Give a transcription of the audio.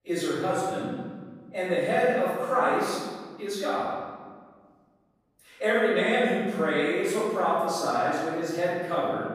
is her husband. And the head of Christ is God. Every man who prays or prophesies with his head covered